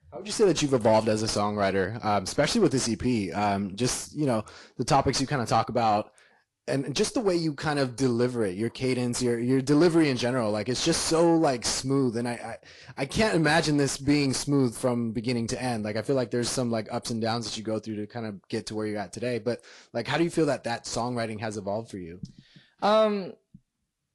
would you say that you've evolved as a songwriter, um, especially with this EP? Um, just you know the topics you kind of talk about, and just the way you kind of deliver it, your cadence, your your delivery in general. Like it's just so like smooth, and I, I I can't imagine this being smooth from beginning to end. Like I feel like there's some like ups and downs that you go through to kind of get to where you're at today. But like, how do you feel that that songwriting has evolved for you? Um,